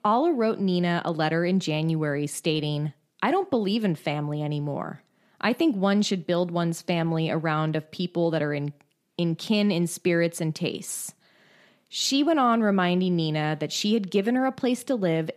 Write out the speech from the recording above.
Alla wrote Nina a letter in January stating, "I don't believe in family anymore. I think one should build one's family around of people that are in, in kin in spirits and tastes." She went on reminding Nina that she had given her a place to live